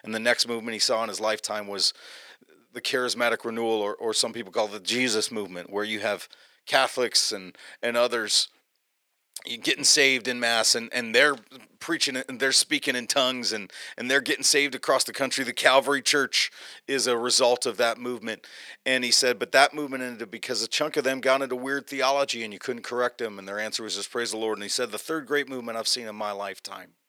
and the next movement he saw in his lifetime was the charismatic renewal or or some people call it the Jesus movement where you have catholics and and others you're getting saved in mass and and they're preaching and they're speaking in tongues and and they're getting saved across the country the Calvary Church is a result of that movement and he said but that movement ended up because a chunk of them got into weird theology and you couldn't correct them and their answer was just praise the Lord and he said the third great movement I've seen in my lifetime